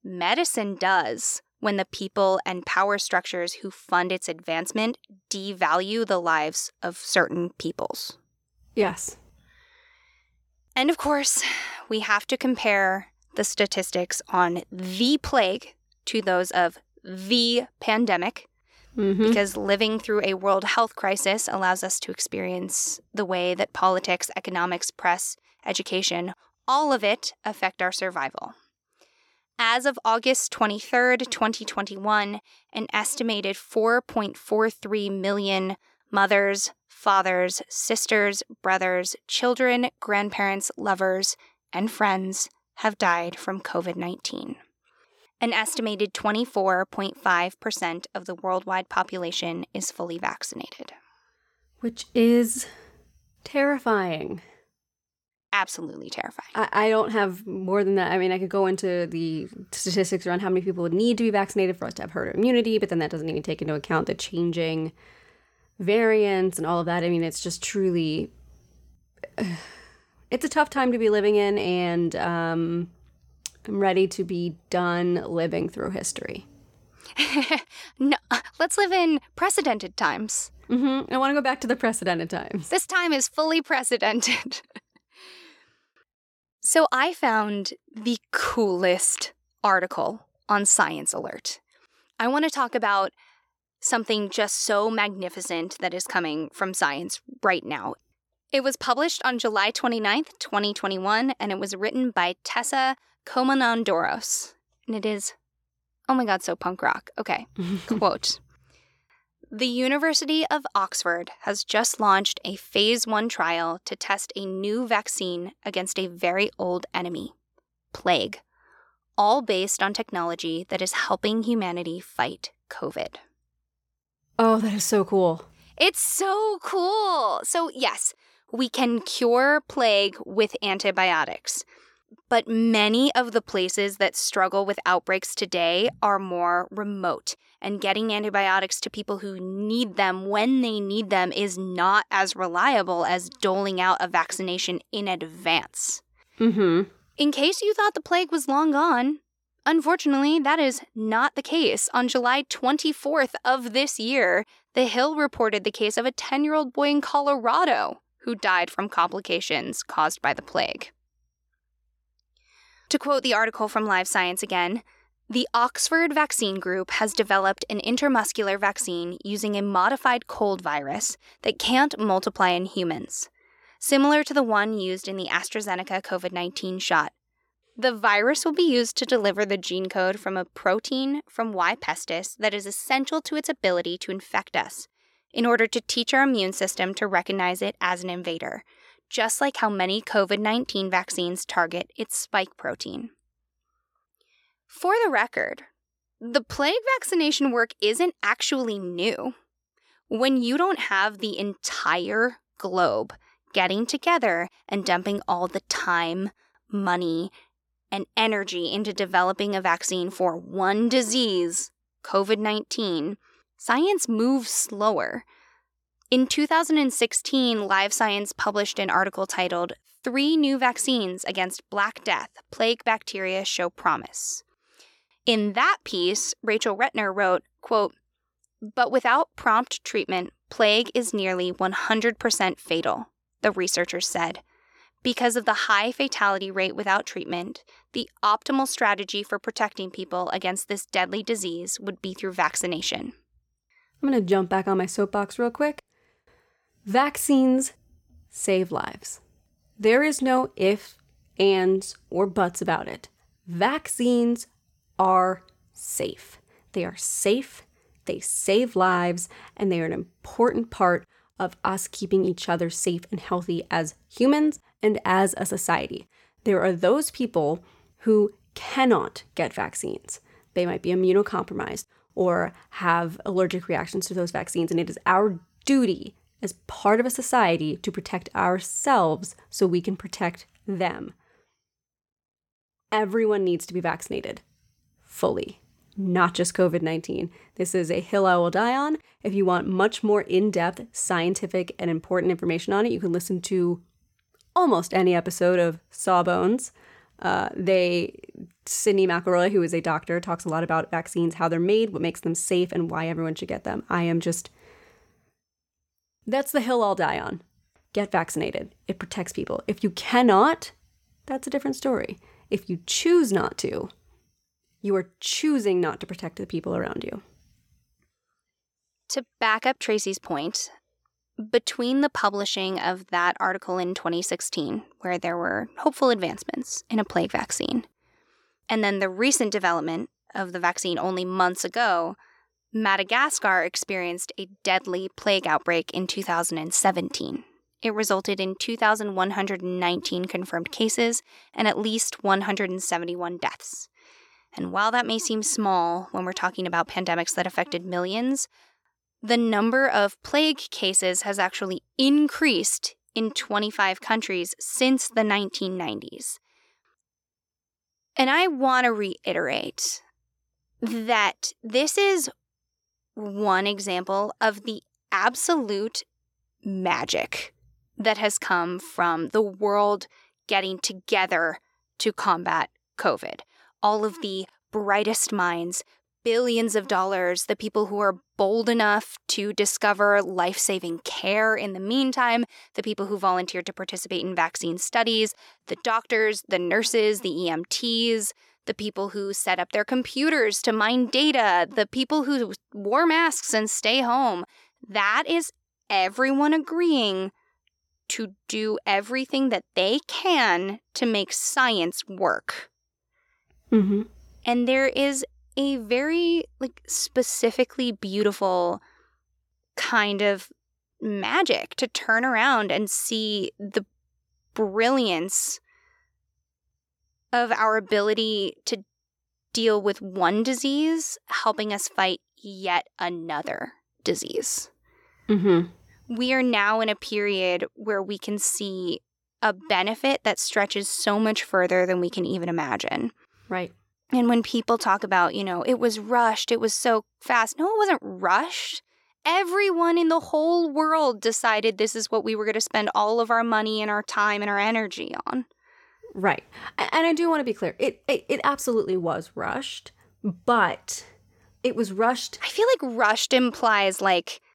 medicine does when the people and power structures who fund its advancement devalue the lives of certain peoples. Yes. And of course, we have to compare the statistics on the plague to those of the pandemic. Mm-hmm. Because living through a world health crisis allows us to experience the way that politics, economics, press, education, all of it affect our survival. As of August 23rd, 2021, an estimated 4.43 million mothers, fathers, sisters, brothers, children, grandparents, lovers, and friends have died from COVID 19 an estimated 24.5% of the worldwide population is fully vaccinated which is terrifying absolutely terrifying I, I don't have more than that i mean i could go into the statistics around how many people would need to be vaccinated for us to have herd immunity but then that doesn't even take into account the changing variants and all of that i mean it's just truly it's a tough time to be living in and um I'm ready to be done living through history. no, Let's live in precedented times. Mm-hmm. I want to go back to the precedented times. This time is fully precedented. so, I found the coolest article on Science Alert. I want to talk about something just so magnificent that is coming from science right now. It was published on July 29th, 2021, and it was written by Tessa. Comanondoros, and it is, oh my God, so punk rock. Okay. Quote The University of Oxford has just launched a phase one trial to test a new vaccine against a very old enemy, plague, all based on technology that is helping humanity fight COVID. Oh, that is so cool. It's so cool. So, yes, we can cure plague with antibiotics but many of the places that struggle with outbreaks today are more remote and getting antibiotics to people who need them when they need them is not as reliable as doling out a vaccination in advance mhm in case you thought the plague was long gone unfortunately that is not the case on July 24th of this year the hill reported the case of a 10-year-old boy in colorado who died from complications caused by the plague to quote the article from Live Science again, the Oxford Vaccine Group has developed an intramuscular vaccine using a modified cold virus that can't multiply in humans, similar to the one used in the AstraZeneca COVID 19 shot. The virus will be used to deliver the gene code from a protein from Y. pestis that is essential to its ability to infect us, in order to teach our immune system to recognize it as an invader. Just like how many COVID 19 vaccines target its spike protein. For the record, the plague vaccination work isn't actually new. When you don't have the entire globe getting together and dumping all the time, money, and energy into developing a vaccine for one disease, COVID 19, science moves slower. In 2016, Live Science published an article titled, Three New Vaccines Against Black Death Plague Bacteria Show Promise. In that piece, Rachel Retner wrote, quote, But without prompt treatment, plague is nearly 100% fatal, the researchers said. Because of the high fatality rate without treatment, the optimal strategy for protecting people against this deadly disease would be through vaccination. I'm going to jump back on my soapbox real quick. Vaccines save lives. There is no if ands or buts about it. Vaccines are safe. They are safe. They save lives and they are an important part of us keeping each other safe and healthy as humans and as a society. There are those people who cannot get vaccines. They might be immunocompromised or have allergic reactions to those vaccines and it is our duty as part of a society to protect ourselves so we can protect them. Everyone needs to be vaccinated fully. not just covid nineteen. This is a hill I will die on. If you want much more in-depth scientific and important information on it, you can listen to almost any episode of Sawbones. Uh, they Sydney McElroy, who is a doctor, talks a lot about vaccines, how they're made, what makes them safe, and why everyone should get them. I am just, that's the hill I'll die on. Get vaccinated. It protects people. If you cannot, that's a different story. If you choose not to, you are choosing not to protect the people around you. To back up Tracy's point, between the publishing of that article in 2016, where there were hopeful advancements in a plague vaccine, and then the recent development of the vaccine only months ago, Madagascar experienced a deadly plague outbreak in 2017. It resulted in 2,119 confirmed cases and at least 171 deaths. And while that may seem small when we're talking about pandemics that affected millions, the number of plague cases has actually increased in 25 countries since the 1990s. And I want to reiterate that this is. One example of the absolute magic that has come from the world getting together to combat COVID. All of the brightest minds, billions of dollars, the people who are bold enough to discover life saving care in the meantime, the people who volunteered to participate in vaccine studies, the doctors, the nurses, the EMTs. The people who set up their computers to mine data, the people who wore masks and stay home. That is everyone agreeing to do everything that they can to make science work. Mm-hmm. And there is a very like specifically beautiful kind of magic to turn around and see the brilliance. Of our ability to deal with one disease helping us fight yet another disease. Mm-hmm. We are now in a period where we can see a benefit that stretches so much further than we can even imagine. Right. And when people talk about, you know, it was rushed, it was so fast. No, it wasn't rushed. Everyone in the whole world decided this is what we were going to spend all of our money and our time and our energy on right and i do want to be clear it, it it absolutely was rushed but it was rushed i feel like rushed implies like